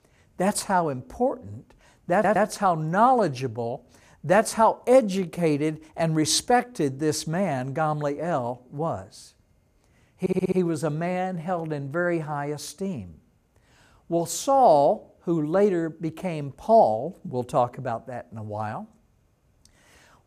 that's how important that's how knowledgeable that's how educated and respected this man Gamliel was he was a man held in very high esteem well Saul who later became Paul, we'll talk about that in a while,